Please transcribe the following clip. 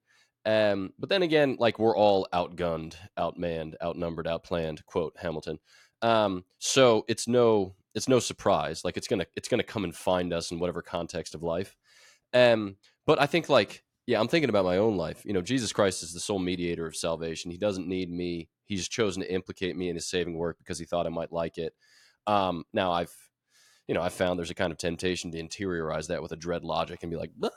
um, but then again, like we're all outgunned, outmanned, outnumbered, outplanned, quote Hamilton. Um, so it's no it's no surprise. Like it's gonna it's gonna come and find us in whatever context of life. Um, but I think like, yeah, I'm thinking about my own life. You know, Jesus Christ is the sole mediator of salvation. He doesn't need me. He's chosen to implicate me in his saving work because he thought I might like it. Um now I've you know i found there's a kind of temptation to interiorize that with a dread logic and be like